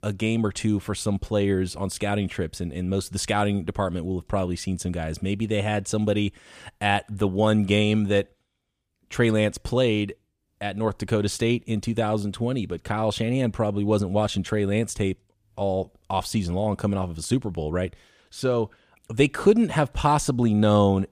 a game or two for some players on scouting trips. And, and most of the scouting department will have probably seen some guys. Maybe they had somebody at the one game that Trey Lance played at North Dakota State in 2020. But Kyle Shanahan probably wasn't watching Trey Lance tape all offseason long coming off of a Super Bowl, right? So. They couldn't have possibly known